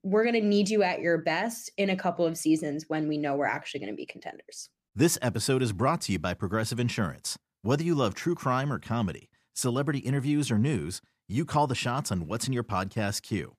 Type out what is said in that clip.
we're going to need you at your best in a couple of seasons when we know we're actually going to be contenders this episode is brought to you by progressive insurance whether you love true crime or comedy celebrity interviews or news you call the shots on what's in your podcast queue